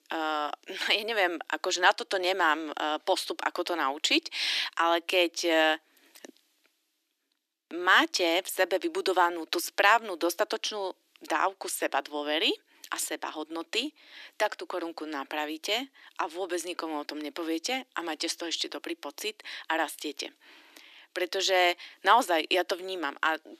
ja neviem, akože na toto nemám postup, ako to naučiť, ale keď máte v sebe vybudovanú tú správnu dostatočnú dávku seba dôvery a seba hodnoty, tak tú korunku napravíte a vôbec nikomu o tom nepoviete a máte z toho ešte dobrý pocit a rastiete. Pretože naozaj ja to vnímam. A